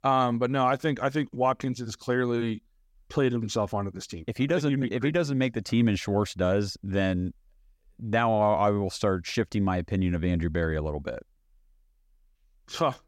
um, but no i think i think watkins has clearly played himself onto this team if he doesn't if he doesn't make the team and schwartz does then now i will start shifting my opinion of andrew barry a little bit huh.